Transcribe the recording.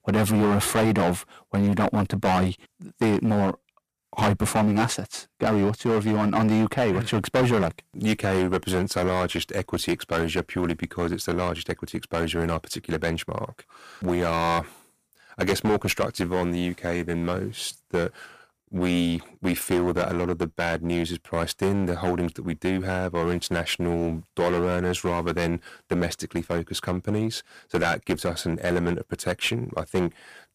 whatever you're afraid of when you don't want to buy the more high performing assets. Gary, what's your view on, on the UK? Yeah. What's your exposure like? UK represents our largest equity exposure purely because it's the largest equity exposure in our particular benchmark. We are, I guess, more constructive on the UK than most. The we, we feel that a lot of the bad news is priced in. The holdings that we do have are international dollar earners rather than domestically focused companies. So that gives us an element of protection. I think